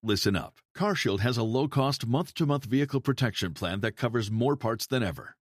listen up. CarShield has a low-cost month-to-month vehicle protection plan that covers more parts than ever.